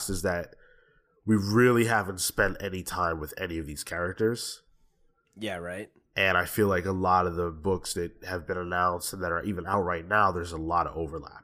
is that we really haven't spent any time with any of these characters. yeah, right. and i feel like a lot of the books that have been announced and that are even out right now, there's a lot of